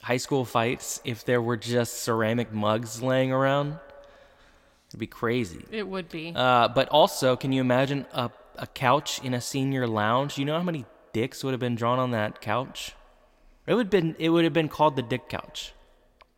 high school fights if there were just ceramic mugs laying around? It'd be crazy. It would be. Uh, but also, can you imagine a a couch in a senior lounge? You know how many dicks would have been drawn on that couch? It would been it would have been called the Dick Couch.